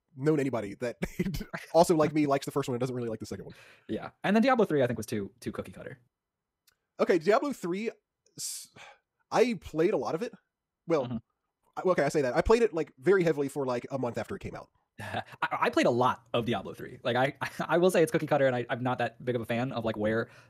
known anybody that also like me likes the first one and doesn't really like the second one yeah and then diablo 3 i think was too too cookie cutter okay diablo 3 i played a lot of it well mm-hmm. I, well, okay i say that i played it like very heavily for like a month after it came out I, I played a lot of diablo 3 like I, I i will say it's cookie cutter and i i'm not that big of a fan of like where